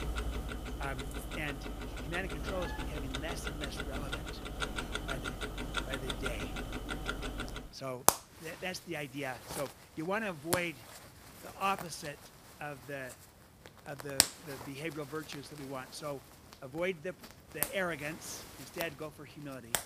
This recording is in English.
um, and. Command and control is becoming less and less relevant by the by the day. So that, that's the idea. So you want to avoid the opposite of the of the, the behavioral virtues that we want. So avoid the the arrogance, instead go for humility.